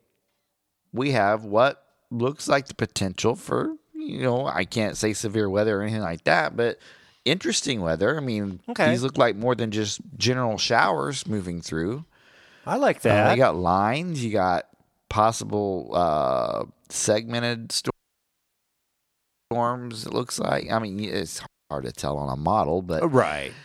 we have what looks like the potential for you know, I can't say severe weather or anything like that, but interesting weather. I mean, okay. these look like more than just general showers moving through i like that uh, you got lines you got possible uh segmented storms it looks like i mean it's hard to tell on a model but right